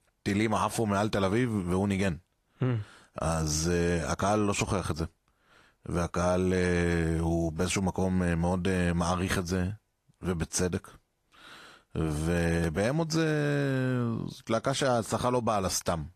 עפו מעל תל אביב, והוא ניגן. Hmm. אז uh, הקהל לא שוכח את זה, והקהל uh, הוא באיזשהו מקום uh, מאוד uh, מעריך את זה, ובצדק. ובהם עוד זה להקה שההצלחה לא באה לה סתם.